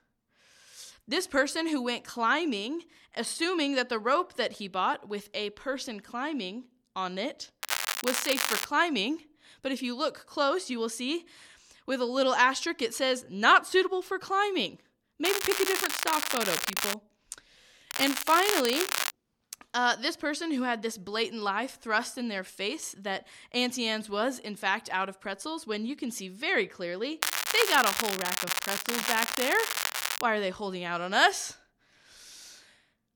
This person who went climbing, assuming that the rope that he bought with a person climbing on it was safe for climbing, but if you look close, you will see with a little asterisk it says not suitable for climbing. Maybe pick a different stock photo, people. And finally, uh, this person who had this blatant lie thrust in their face—that Auntie Anne's was, in fact, out of pretzels—when you can see very clearly, they got a whole rack of pretzels back there. Why are they holding out on us?